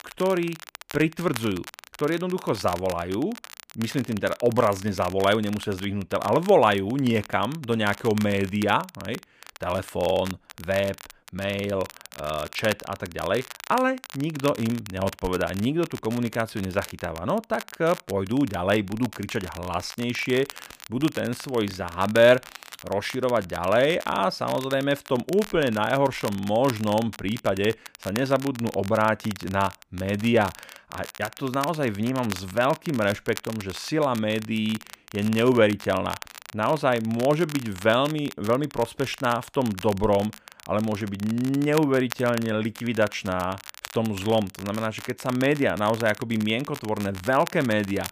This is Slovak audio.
ktorí pritvrdzujú, ktorí jednoducho zavolajú, myslím tým teda obrazne zavolajú, nemusia zdvihnúť, ale volajú niekam do nejakého média, hej? telefón, web, mail chat a tak ďalej, ale nikto im neodpovedá, nikto tú komunikáciu nezachytáva. No tak pôjdu ďalej, budú kričať hlasnejšie, budú ten svoj záber rozširovať ďalej a samozrejme v tom úplne najhoršom možnom prípade sa nezabudnú obrátiť na média. A ja to naozaj vnímam s veľkým rešpektom, že sila médií je neuveriteľná. Naozaj môže byť veľmi, veľmi prospešná v tom dobrom, ale môže byť neuveriteľne likvidačná v tom zlom. To znamená, že keď sa média, naozaj akoby mienkotvorné, veľké média,